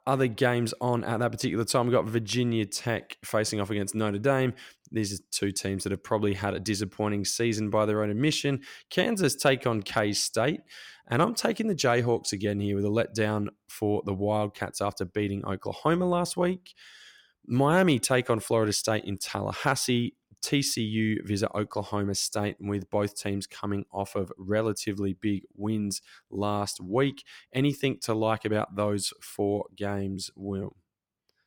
Other games on at that particular time. We've got Virginia Tech facing off against Notre Dame. These are two teams that have probably had a disappointing season by their own admission. Kansas take on K State. And I'm taking the Jayhawks again here with a letdown for the Wildcats after beating Oklahoma last week. Miami take on Florida State in Tallahassee tcu visit oklahoma state with both teams coming off of relatively big wins last week anything to like about those four games will